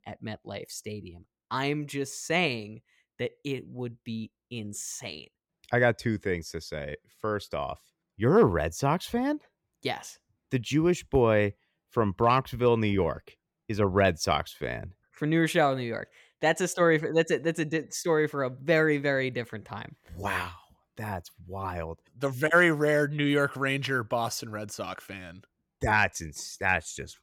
at MetLife Stadium. I'm just saying that it would be insane i got two things to say first off you're a red sox fan yes the jewish boy from bronxville new york is a red sox fan from new rochelle new york that's a, story for, that's a, that's a di- story for a very very different time wow that's wild the very rare new york ranger boston red sox fan that's ins- that's just